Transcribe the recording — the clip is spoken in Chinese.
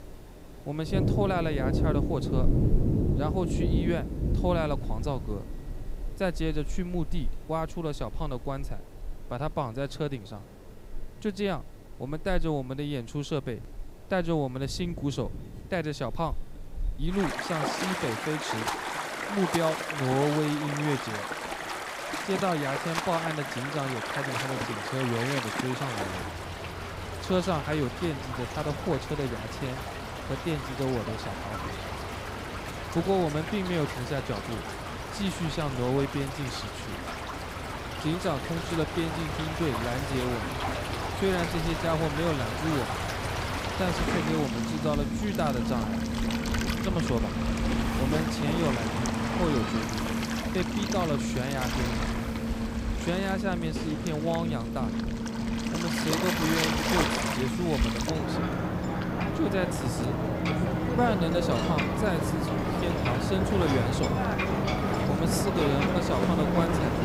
，我们先偷来了牙签的货车，然后去医院。偷来了狂躁哥，再接着去墓地挖出了小胖的棺材，把他绑在车顶上。就这样，我们带着我们的演出设备，带着我们的新鼓手，带着小胖，一路向西北飞驰，目标挪威音乐节。接到牙签报案的警长也开着他的警车远远地追上来喽，车上还有惦记着他的货车的牙签和惦记着我的小桃红。不过，我们并没有停下脚步，继续向挪威边境驶去。警长通知了边境军队拦截我们，虽然这些家伙没有拦住我们，但是却给我们制造了巨大的障碍。这么说吧，我们前有拦军，后有追兵，被逼到了悬崖边上。悬崖下面是一片汪洋大海，我们谁都不愿意就此结束我们的梦想。就在此时。万能的小胖再次从天堂伸出了援手，我们四个人和小胖的棺材